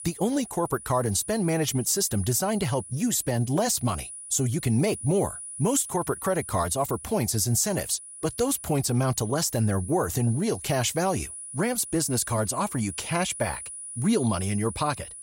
the only corporate card and spend management system designed to help you spend less money so you can make more. Most corporate credit cards offer points as incentives, but those points amount to less than they're worth in real cash value. RAMP's business cards offer you cash back, real money in your pocket.